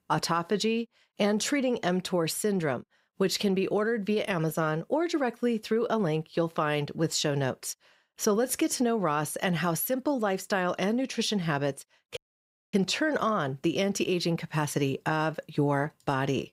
autophagy, and treating mTOR syndrome, which can be ordered via Amazon or directly through a link you'll find with show notes. So let's get to know Ross and how simple lifestyle and nutrition habits can turn on the anti aging capacity of your body.